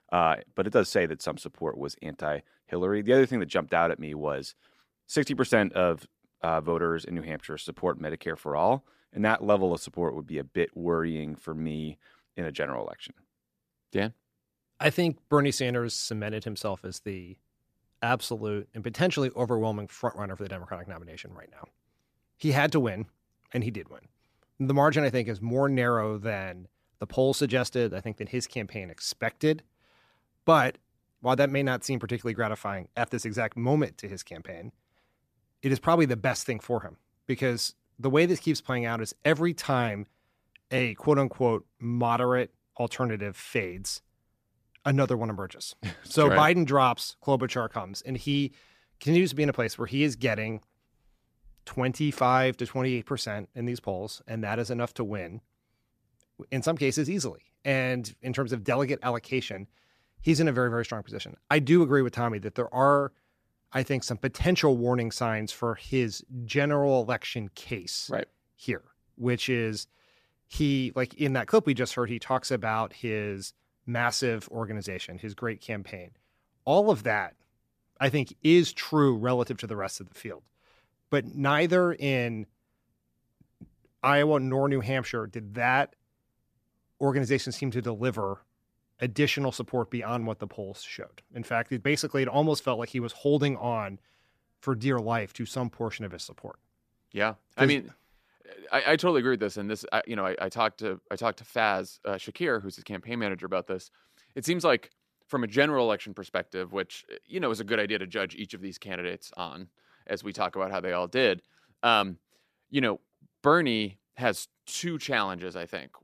Uh, but it does say that some support was anti-hillary. the other thing that jumped out at me was 60% of uh, voters in new hampshire support medicare for all, and that level of support would be a bit worrying for me in a general election. dan. i think bernie sanders cemented himself as the absolute and potentially overwhelming frontrunner for the democratic nomination right now. he had to win, and he did win. the margin, i think, is more narrow than the poll suggested, i think that his campaign expected. But while that may not seem particularly gratifying at this exact moment to his campaign, it is probably the best thing for him because the way this keeps playing out is every time a quote unquote moderate alternative fades, another one emerges. sure. So Biden drops, Klobuchar comes, and he continues to be in a place where he is getting 25 to 28% in these polls, and that is enough to win, in some cases, easily. And in terms of delegate allocation, He's in a very, very strong position. I do agree with Tommy that there are, I think, some potential warning signs for his general election case right. here, which is he, like in that clip we just heard, he talks about his massive organization, his great campaign. All of that, I think, is true relative to the rest of the field. But neither in Iowa nor New Hampshire did that organization seem to deliver. Additional support beyond what the polls showed. In fact, it basically, it almost felt like he was holding on for dear life to some portion of his support. Yeah, I mean, I, I totally agree with this. And this, I, you know, I, I talked to I talked to Faz uh, Shakir, who's his campaign manager, about this. It seems like, from a general election perspective, which you know is a good idea to judge each of these candidates on, as we talk about how they all did. Um, you know, Bernie has two challenges. I think